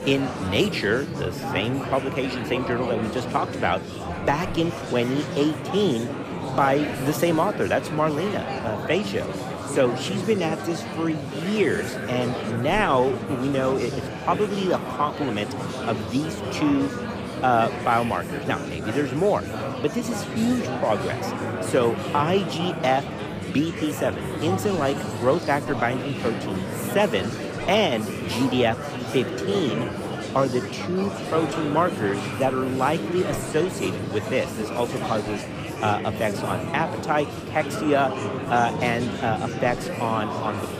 in Nature, the same publication, same journal that we just talked about, back in 2018 by the same author. That's Marlena uh, Fajo. So she's been at this for years. And now we know it's probably a complement of these two uh, biomarkers. Now, maybe there's more but this is huge progress so igf-bp7 insulin-like growth factor binding protein 7 and gdf-15 are the two protein markers that are likely associated with this this also causes uh, effects on appetite cachexia uh, and uh, effects on, on the,